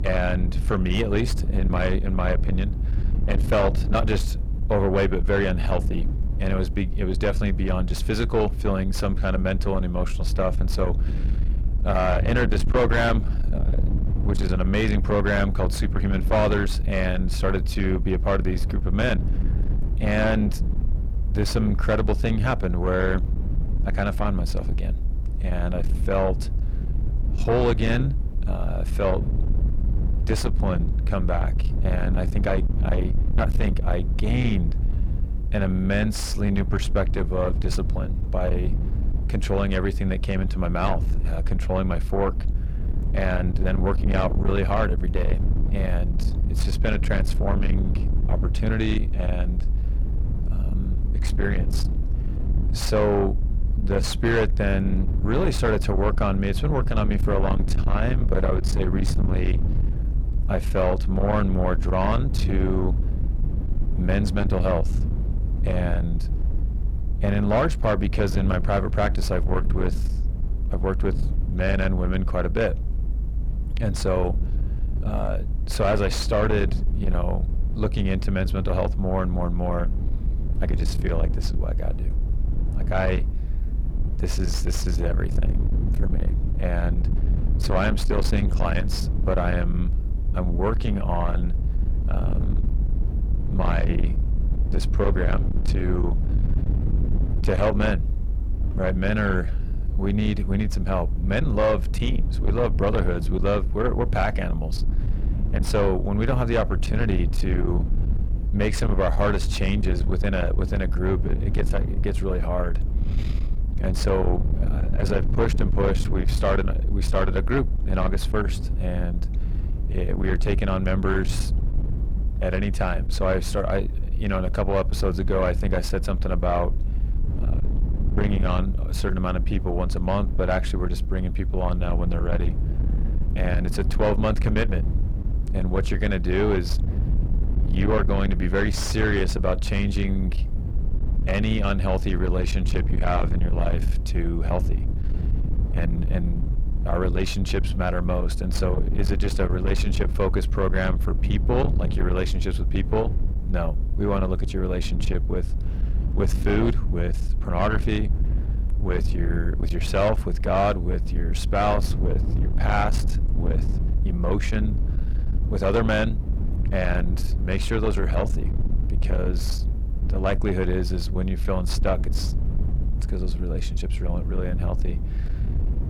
and for me, at least, in my in my opinion, and felt not just overweight but very unhealthy and it was big, it was definitely beyond just physical feeling some kind of mental and emotional stuff and so uh entered this program uh, which is an amazing program called superhuman fathers and started to be a part of these group of men and this incredible thing happened where i kind of found myself again and i felt whole again uh I felt discipline come back and i think I, I not think i gained an immensely new perspective of discipline by controlling everything that came into my mouth uh, controlling my fork and then working out really hard every day and it's just been a transforming opportunity and um, experience so the spirit then really started to work on me it's been working on me for a long time but i would say recently I felt more and more drawn to men's mental health, and and in large part because in my private practice I've worked with I've worked with men and women quite a bit, and so uh, so as I started you know looking into men's mental health more and more and more, I could just feel like this is what I got to do, like I this is this is everything for me, and so I am still seeing clients, but I am. I'm working on um my this program to to help men. Right? Men are we need we need some help. Men love teams. We love brotherhoods. We love we're we're pack animals. And so when we don't have the opportunity to make some of our hardest changes within a within a group, it, it gets it gets really hard. And so uh, as I've pushed and pushed, we've started we started a group in August 1st and we are taking on members at any time so i start i you know in a couple of episodes ago i think i said something about uh, bringing on a certain amount of people once a month but actually we're just bringing people on now when they're ready and it's a 12-month commitment and what you're going to do is you are going to be very serious about changing any unhealthy relationship you have in your life to healthy and and our relationships matter most. And so is it just a relationship focused program for people, like your relationships with people? No. We want to look at your relationship with with food, with pornography, with your with yourself, with God, with your spouse, with your past, with emotion, with other men, and make sure those are healthy because the likelihood is is when you're feeling stuck, it's it's because those relationships are really, really unhealthy.